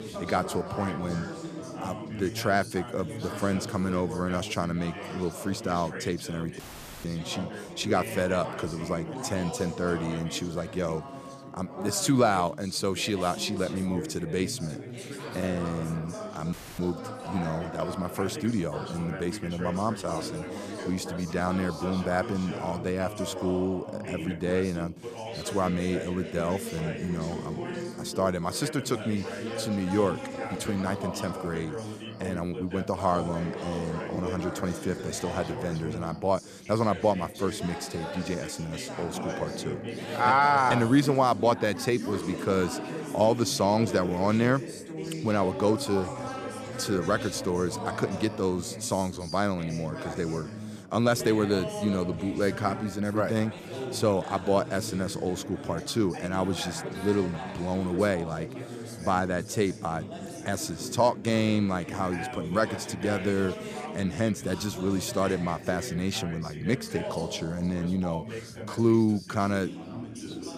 it got to a point when I, the traffic of the friends coming over and us trying to make little freestyle tapes and everything she she got fed up because it was like 10 10 and she was like yo too I'm, it's too loud and so she allowed she let me move to the basement and I moved you know that was my first studio in the basement of my mom's house and we used to be down there boom bapping all day after school every day and I, that's where I made illadelph and you know I, I started my sister took me to New York between ninth and 10th grade and I, we went to Harlem and on 125th they still had the vendors and I bought that's when I bought my first mixtape DJ SNS old school part 2 ah. and, and the reason why I bought that tape was because all the songs that were on there when I would go to to the record stores, I couldn't get those songs on vinyl anymore because they were, unless they were the you know the bootleg copies and everything. Right. So I bought S and S Old School Part Two, and I was just literally blown away like by that tape by S's talk game, like how he was putting records together, and hence that just really started my fascination with like mixtape culture. And then you know Clue kind of